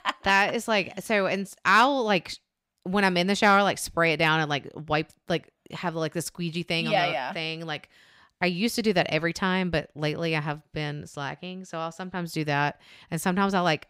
that is like so and i'll like when i'm in the shower like spray it down and like wipe like have like the squeegee thing yeah, on the yeah. thing like i used to do that every time but lately i have been slacking so i'll sometimes do that and sometimes i like